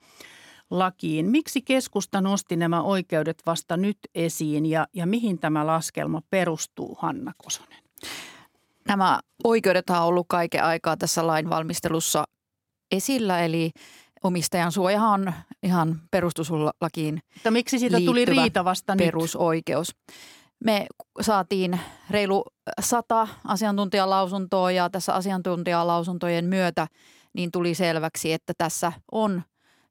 lakiin. Miksi keskusta nosti nämä oikeudet vasta nyt esiin ja, ja mihin tämä laskelma perustuu, Hanna Kosonen? Nämä oikeudet on ollut kaiken aikaa tässä lainvalmistelussa esillä, eli, Omistajan suoja on ihan perustuslakiin Mutta Miksi siitä liittyvä tuli riita vasta perusoikeus? Nyt? Me saatiin reilu sata asiantuntijalausuntoa ja tässä asiantuntijalausuntojen myötä niin tuli selväksi, että tässä on